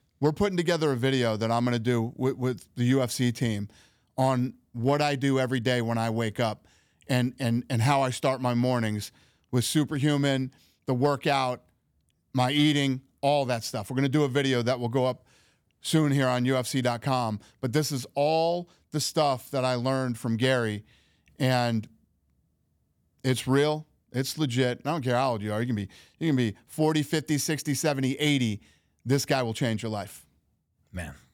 We're putting together a video that I'm going to do with, with the UFC team on what I do every day when I wake up, and and and how I start my mornings with superhuman, the workout, my eating, all that stuff. We're going to do a video that will go up soon here on UFC.com. But this is all the stuff that I learned from Gary, and. It's real. It's legit. I don't care how old you are. You can, be, you can be 40, 50, 60, 70, 80. This guy will change your life. Man,